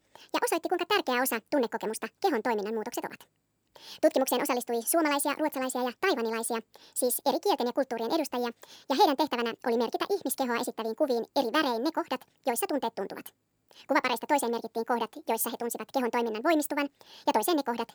ja osoitti, kuinka tärkeä osa tunnekokemusta kehon toiminnan muutokset ovat. Tutkimukseen osallistui suomalaisia, ruotsalaisia ja taivanilaisia, siis eri kielten ja kulttuurien edustajia, ja heidän tehtävänä oli merkitä ihmiskehoa esittäviin kuviin eri värein ne kohdat, joissa tunteet tuntuvat. Kuvapareista toiseen merkittiin kohdat, joissa he tunsivat kehon toiminnan voimistuvan, ja toiseen ne kohdat,